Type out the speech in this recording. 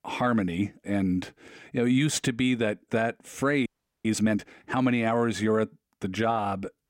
harmony and you know it used to be that that phrase meant how many hours you're at the job